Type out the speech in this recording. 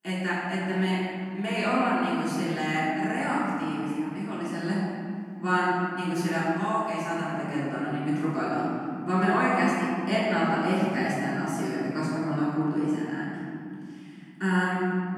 että, että me me ei olla niin kuin reaktiivisia viholliselle, vaan niin sillä okei saatana tekee no niin nyt rukoillaan. Vaan me oikeasti ennaltaehkäistään asioita, koska me ollaan kuultu isän ääni. Ähm,